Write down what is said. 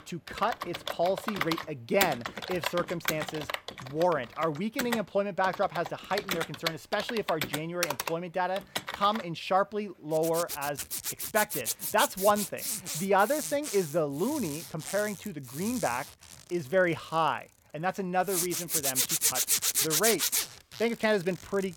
to cut its policy rate again if circumstances warrant. Our weakening employment backdrop has to heighten their concern, especially if our January employment data come in sharply lower as expected. That's one thing. The other thing is the loonie comparing to the greenback is very high, and that's another reason for them to cut the rates bank of canada has been pretty